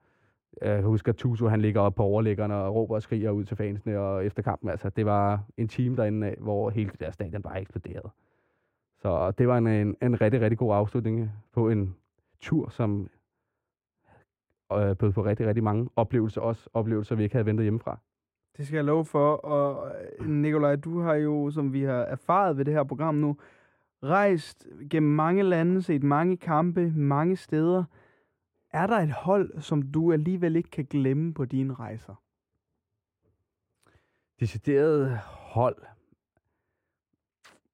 jeg husker, at Tuso, han ligger op på overlæggerne og råber og skriger ud til fansene. Og efter kampen, altså, det var en time derinde, af, hvor hele deres stadion bare eksploderede. Så det var en, en, en rigtig, rigtig god afslutning på en tur, som og på, på rigtig, rigtig mange oplevelser, også oplevelser, vi ikke havde ventet hjemmefra. Det skal jeg love for, og Nikolaj, du har jo, som vi har erfaret ved det her program nu, rejst gennem mange lande, set mange kampe, mange steder. Er der et hold, som du alligevel ikke kan glemme på dine rejser? Deciderede hold?